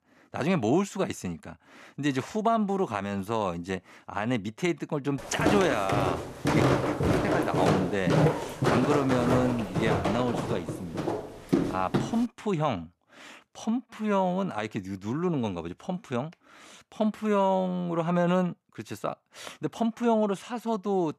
나중에 모을 수가 있으니까. 근데 이제 후반부로 가면서 이제 안에 밑에 있던 걸좀 짜줘야 이게 끝, 끝에까지 나오는데 안 그러면은 이게 안 나올 수가 있습니다. 아, 펌프형. 펌프형은 아, 이렇게 누르는 건가 보죠. 펌프형. 펌프형으로 하면은 그렇지. 싸. 근데 펌프형으로 사서도